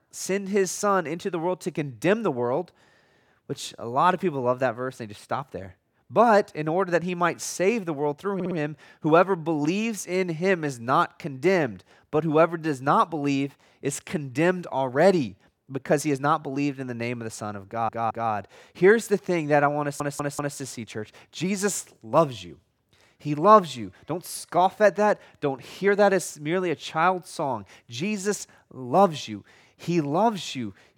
send his son into the world to condemn the world, which a lot of people love that verse, and they just stop there. But in order that he might save the world through him, whoever believes in him is not condemned. But whoever does not believe is condemned already because he has not believed in the name of the Son of God. Here's the thing that I want us to see, church. Jesus loves you. He loves you. Don't scoff at that. Don't hear that as merely a child song. Jesus Loves you. He loves you.